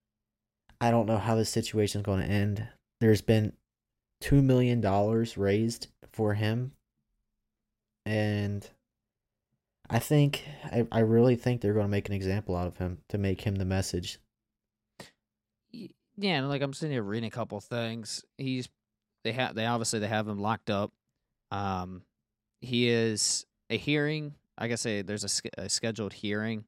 I don't know how this situation is going to end. There's been two million dollars raised for him, and. I think I, I really think they're going to make an example out of him to make him the message. Yeah, and like I'm sitting here reading a couple of things. He's they have they obviously they have him locked up. Um, he is a hearing. I guess a there's a, a scheduled hearing